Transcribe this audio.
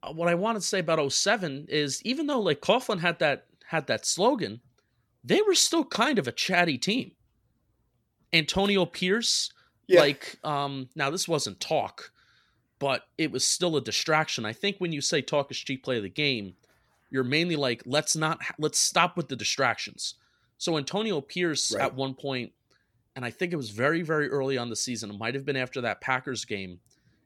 what i wanted to say about 07 is even though like coughlin had that had that slogan they were still kind of a chatty team antonio pierce yeah. like um now this wasn't talk but it was still a distraction. I think when you say talk is cheap, play of the game, you're mainly like, let's not, ha- let's stop with the distractions. So Antonio Pierce right. at one point, and I think it was very, very early on the season, it might have been after that Packers game.